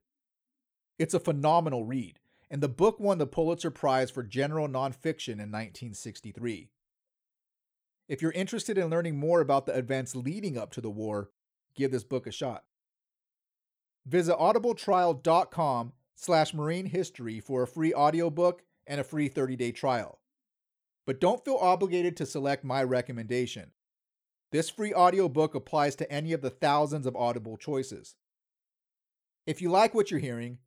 It's a phenomenal read, and the book won the Pulitzer Prize for General Nonfiction in 1963. If you're interested in learning more about the events leading up to the war, give this book a shot. Visit audibletrial.com/slash Marine History for a free audiobook and a free 30-day trial. But don't feel obligated to select my recommendation. This free audiobook applies to any of the thousands of audible choices. If you like what you're hearing,